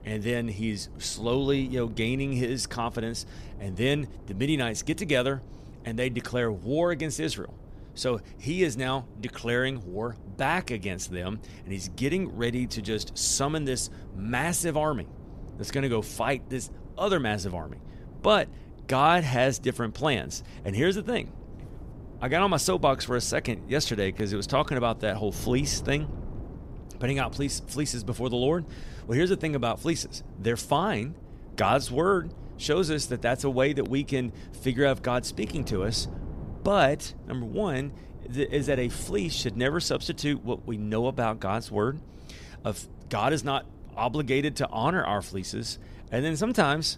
and then he's slowly you know gaining his confidence and then the midianites get together and they declare war against israel so he is now declaring war back against them and he's getting ready to just summon this massive army that's going to go fight this other massive army but god has different plans and here's the thing i got on my soapbox for a second yesterday because it was talking about that whole fleece thing putting out fleeces before the Lord. Well, here's the thing about fleeces. they're fine. God's word shows us that that's a way that we can figure out God speaking to us. but number one is that a fleece should never substitute what we know about God's Word of God is not obligated to honor our fleeces and then sometimes,